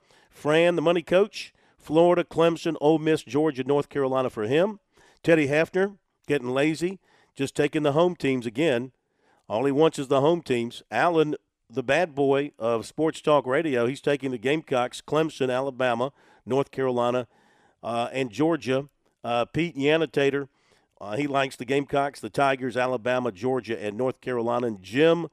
Fran, the money coach, Florida, Clemson, Ole Miss, Georgia, North Carolina for him. Teddy Hafner getting lazy, just taking the home teams again. All he wants is the home teams. Allen. The bad boy of Sports Talk Radio, he's taking the Gamecocks, Clemson, Alabama, North Carolina, uh, and Georgia. Uh, Pete Yannotator, uh, he likes the Gamecocks, the Tigers, Alabama, Georgia, and North Carolina. And Jim